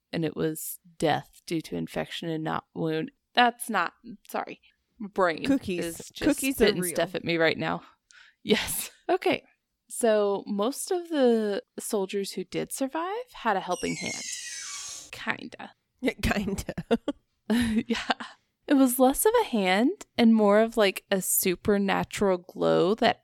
and it was death due to infection and not wound. That's not sorry. My brain cookies, is just cookies, sitting stuff at me right now. Yes. Okay. So most of the soldiers who did survive had a helping hand, kinda. Yeah, kind of. yeah. It was less of a hand and more of like a supernatural glow that